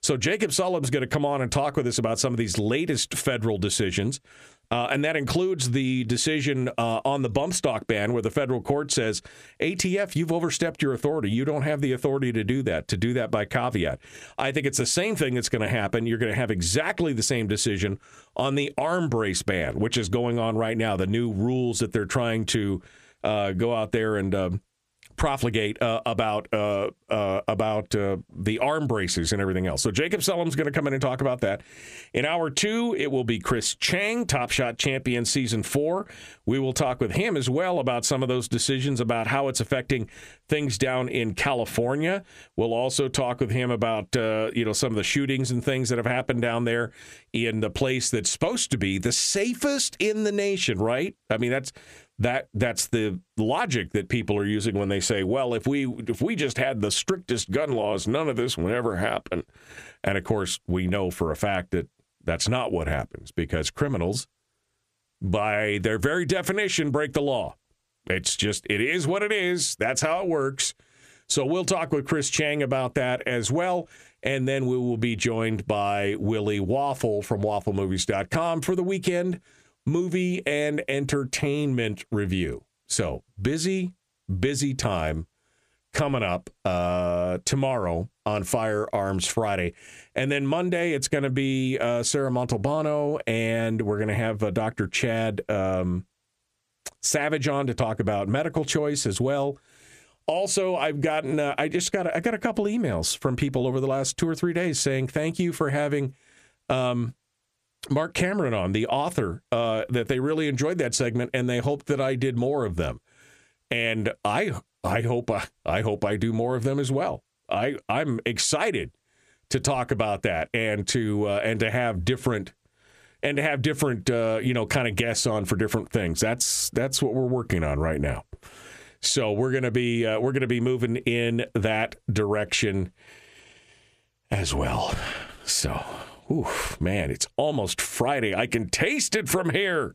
So Jacob is going to come on and talk with us about some of these latest federal decisions. Uh, and that includes the decision uh, on the bump stock ban, where the federal court says, ATF, you've overstepped your authority. You don't have the authority to do that. To do that, by caveat, I think it's the same thing that's going to happen. You're going to have exactly the same decision on the arm brace ban, which is going on right now. The new rules that they're trying to uh, go out there and uh, profligate uh, about uh, uh, about uh, the arm braces and everything else. So Jacob Selim's going to come in and talk about that. In hour two, it will be Chris Chang, Top Shot champion season four. We will talk with him as well about some of those decisions about how it's affecting things down in California. We'll also talk with him about uh, you know some of the shootings and things that have happened down there in the place that's supposed to be the safest in the nation, right? I mean, that's that that's the logic that people are using when they say, well, if we if we just had the strictest gun laws, none of this would ever happen. And of course, we know for a fact that. That's not what happens because criminals, by their very definition, break the law. It's just, it is what it is. That's how it works. So we'll talk with Chris Chang about that as well. And then we will be joined by Willie Waffle from WaffleMovies.com for the weekend movie and entertainment review. So busy, busy time coming up uh, tomorrow on Firearms Friday. And then Monday it's going to be uh, Sarah Montalbano, and we're going to have uh, Doctor Chad um, Savage on to talk about medical choice as well. Also, I've gotten—I uh, just got—I got a couple emails from people over the last two or three days saying thank you for having um, Mark Cameron on, the author, uh, that they really enjoyed that segment, and they hope that I did more of them. And I—I I hope I—I uh, hope I do more of them as well. i am excited. To talk about that and to uh, and to have different and to have different uh, you know kind of guests on for different things. That's that's what we're working on right now. So we're gonna be uh, we're gonna be moving in that direction as well. So, ooh man, it's almost Friday. I can taste it from here.